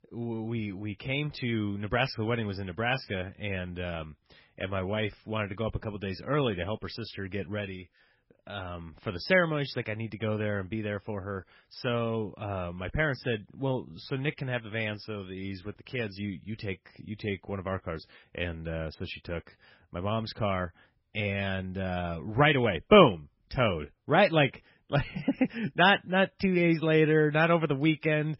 we we came to Nebraska the wedding was in Nebraska and um and my wife wanted to go up a couple of days early to help her sister get ready um, for the ceremony. She's like, "I need to go there and be there for her." So uh, my parents said, "Well, so Nick can have the van, so that he's with the kids. You, you take, you take one of our cars." And uh, so she took my mom's car, and uh, right away, boom, towed. Right, like, like not not two days later, not over the weekend.